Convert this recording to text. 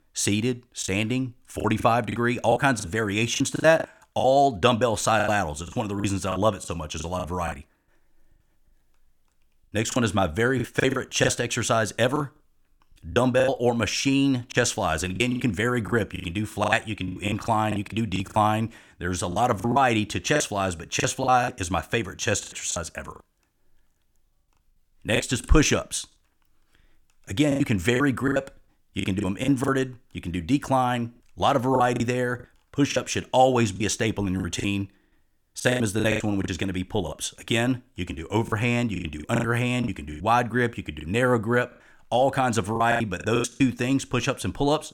seated, standing, 45 degree, all kinds of variations to that, all dumbbell side laterals. It's one of the reasons I love it so much is a lot of variety. Next one is my very favorite chest exercise ever dumbbell or machine chest flies. And again, you can vary grip. You can do flat, you can do incline, you can do decline. There's a lot of variety to chest flies, but chest fly is my favorite chest exercise ever. Next is push ups. Again, you can vary grip, you can do them inverted, you can do decline. A lot of variety there. Push ups should always be a staple in your routine same as the next one which is going to be pull-ups. Again, you can do overhand, you can do underhand, you can do wide grip, you can do narrow grip, all kinds of variety, but those two things, push-ups and pull-ups,